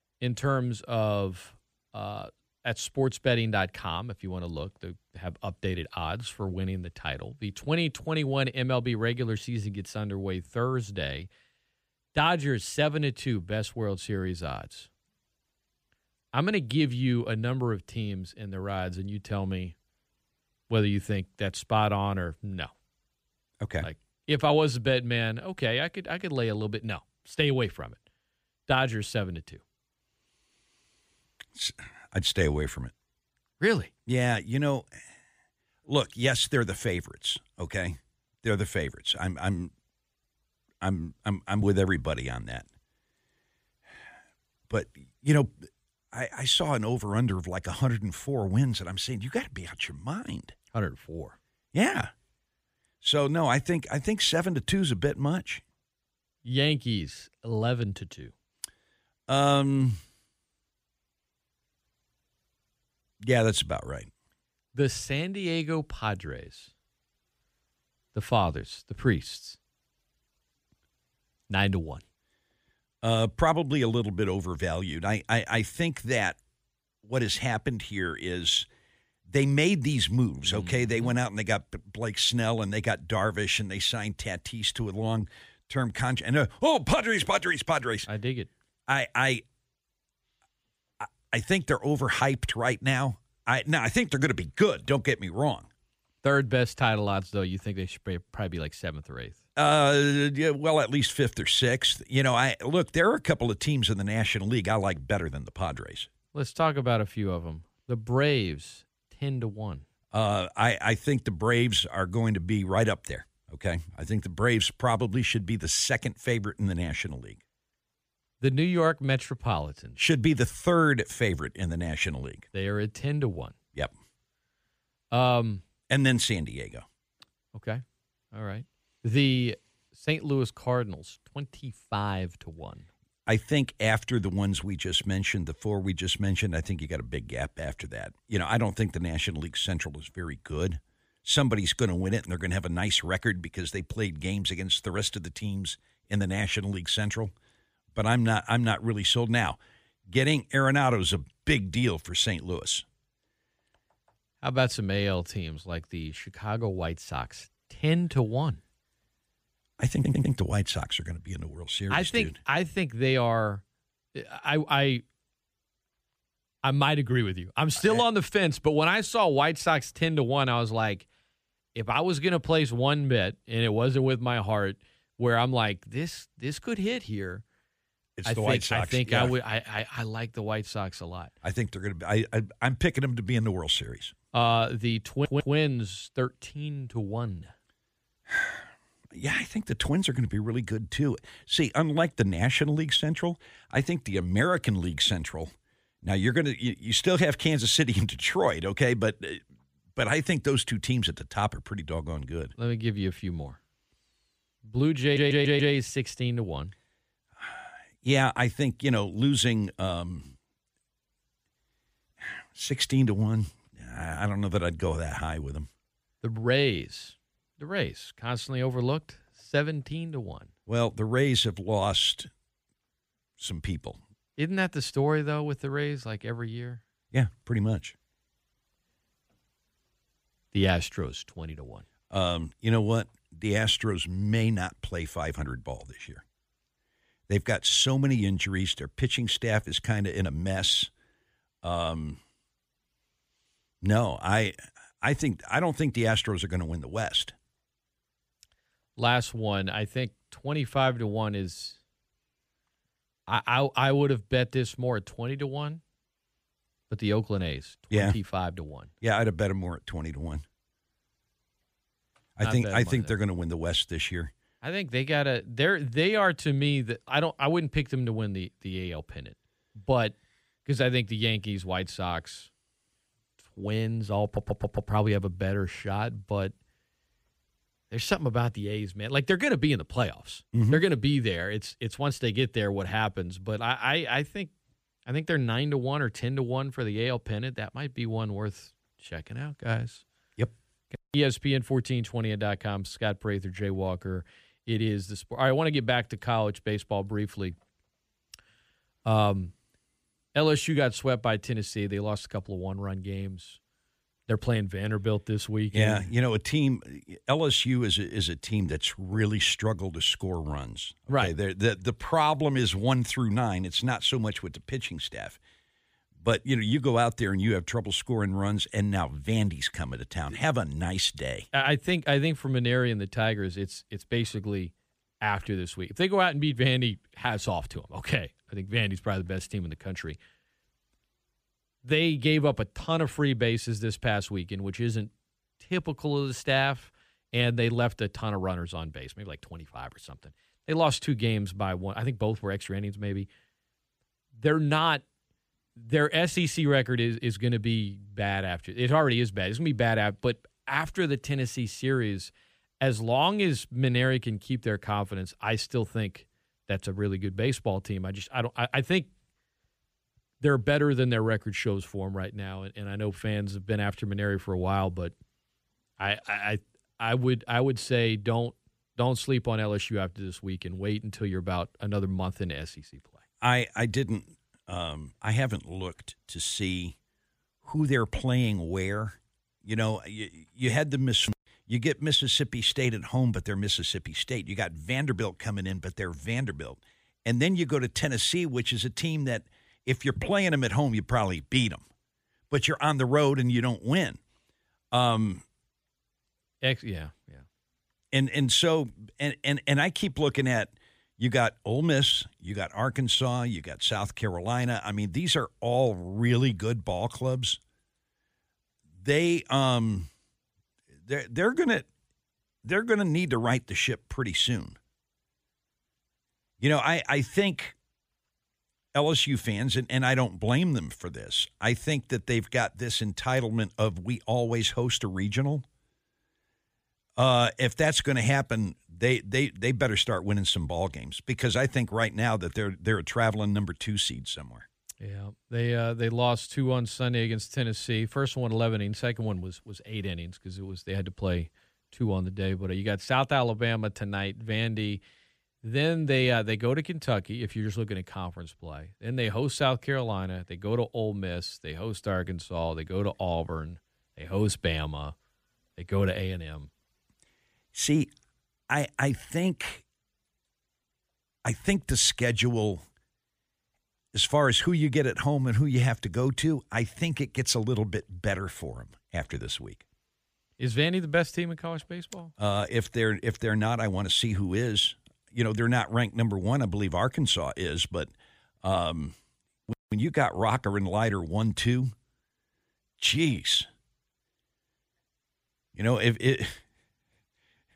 In terms of uh, at sportsbetting.com, if you want to look, they have updated odds for winning the title. The 2021 MLB regular season gets underway Thursday. Dodgers seven to two best World Series odds i'm going to give you a number of teams in the rides, and you tell me whether you think that's spot on or no okay like if i was a bet man okay i could i could lay a little bit no stay away from it dodger's 7 to 2 i'd stay away from it really yeah you know look yes they're the favorites okay they're the favorites i'm i'm i'm i'm, I'm with everybody on that but you know I saw an over/under of like 104 wins, and I'm saying you got to be out your mind. 104. Yeah. So no, I think I think seven to two is a bit much. Yankees, eleven to two. Um. Yeah, that's about right. The San Diego Padres, the fathers, the priests, nine to one. Uh, probably a little bit overvalued. I, I, I think that what has happened here is they made these moves. Okay, mm-hmm. they went out and they got Blake Snell and they got Darvish and they signed Tatis to a long term contract. And uh, oh, Padres, Padres, Padres! I dig it. I I I think they're overhyped right now. I, no, I think they're going to be good. Don't get me wrong. Third best title odds, though you think they should probably be like seventh or eighth. Uh, yeah, well, at least fifth or sixth. You know, I look there are a couple of teams in the National League I like better than the Padres. Let's talk about a few of them. The Braves, ten to one. Uh, I, I think the Braves are going to be right up there. Okay, I think the Braves probably should be the second favorite in the National League. The New York Metropolitan. should be the third favorite in the National League. They are a ten to one. Yep. Um. And then San Diego. Okay. All right. The St. Louis Cardinals, twenty-five to one. I think after the ones we just mentioned, the four we just mentioned, I think you got a big gap after that. You know, I don't think the National League Central is very good. Somebody's gonna win it and they're gonna have a nice record because they played games against the rest of the teams in the National League Central. But I'm not I'm not really sold. Now, getting Arenado is a big deal for St. Louis. How about some AL teams like the Chicago White Sox, ten to one? I think the White Sox are going to be in the World Series. I think dude. I think they are. I, I, I might agree with you. I'm still on the fence. But when I saw White Sox ten to one, I was like, if I was going to place one bet and it wasn't with my heart, where I'm like, this this could hit here. It's I the think, White Sox. I think yeah. I would. I, I, I like the White Sox a lot. I think they're going to. Be, I, I I'm picking them to be in the World Series. Uh, the Twins 13 to 1. Yeah, I think the Twins are going to be really good too. See, unlike the National League Central, I think the American League Central. Now, you're going to, you still have Kansas City and Detroit, okay? But, but I think those two teams at the top are pretty doggone good. Let me give you a few more. Blue Jays 16 to 1. Yeah, I think, you know, losing um 16 to 1. I don't know that I'd go that high with them. The Rays. The Rays. Constantly overlooked. 17 to 1. Well, the Rays have lost some people. Isn't that the story, though, with the Rays, like every year? Yeah, pretty much. The Astros, 20 to 1. Um, you know what? The Astros may not play 500 ball this year. They've got so many injuries. Their pitching staff is kind of in a mess. Um, no, I, I think I don't think the Astros are going to win the West. Last one, I think twenty-five to one is. I, I, I would have bet this more at twenty to one, but the Oakland A's twenty-five yeah. to one. Yeah, I'd have bet them more at twenty to one. I Not think I think than. they're going to win the West this year. I think they got to – They they are to me that I don't. I wouldn't pick them to win the the AL pennant, but because I think the Yankees, White Sox. Wins, I'll probably have a better shot. But there's something about the A's, man. Like they're going to be in the playoffs. Mm-hmm. They're going to be there. It's it's once they get there, what happens? But I, I, I think I think they're nine to one or ten to one for the AL pennant. That might be one worth checking out, guys. Yep. ESPN fourteen twenty Scott Prather, Jay Walker. It is the sport. Right, I want to get back to college baseball briefly. Um, LSU got swept by Tennessee. They lost a couple of one run games. They're playing Vanderbilt this week. Yeah, you know, a team LSU is a, is a team that's really struggled to score runs. Okay? Right. They're, the the problem is one through nine. It's not so much with the pitching staff, but you know, you go out there and you have trouble scoring runs. And now Vandy's coming to town. Have a nice day. I think I think for Maneri and the Tigers, it's it's basically after this week. If they go out and beat Vandy, hats off to him. Okay, I think Vandy's probably the best team in the country. They gave up a ton of free bases this past weekend, which isn't typical of the staff, and they left a ton of runners on base, maybe like twenty-five or something. They lost two games by one. I think both were extra innings. Maybe they're not. Their SEC record is is going to be bad after it already is bad. It's going to be bad after, but after the Tennessee series, as long as Maneri can keep their confidence, I still think that's a really good baseball team. I just I don't I, I think. They're better than their record shows for them right now, and, and I know fans have been after Maneri for a while, but I I I would I would say don't don't sleep on LSU after this week and wait until you're about another month into SEC play. I, I didn't um, I haven't looked to see who they're playing where, you know you, you had the miss you get Mississippi State at home, but they're Mississippi State. You got Vanderbilt coming in, but they're Vanderbilt, and then you go to Tennessee, which is a team that. If you're playing them at home, you probably beat them. But you're on the road and you don't win. Um, X, yeah, yeah. And and so and, and and I keep looking at you got Ole Miss, you got Arkansas, you got South Carolina. I mean, these are all really good ball clubs. They um they they're gonna they're gonna need to right the ship pretty soon. You know, I I think. LSU fans and, and I don't blame them for this. I think that they've got this entitlement of we always host a regional. Uh, if that's going to happen, they they they better start winning some ball games because I think right now that they're they're a traveling number 2 seed somewhere. Yeah, they uh, they lost 2 on Sunday against Tennessee. First one 11 innings, second one was was 8 innings because it was they had to play two on the day. But uh, you got South Alabama tonight, Vandy then they uh, they go to Kentucky. If you are just looking at conference play, then they host South Carolina. They go to Ole Miss. They host Arkansas. They go to Auburn. They host Bama. They go to A and M. See, I, I think I think the schedule, as far as who you get at home and who you have to go to, I think it gets a little bit better for them after this week. Is Vandy the best team in college baseball? Uh, if they're if they're not, I want to see who is. You know they're not ranked number one. I believe Arkansas is, but um, when you got Rocker and Lighter one two, jeez. You know if it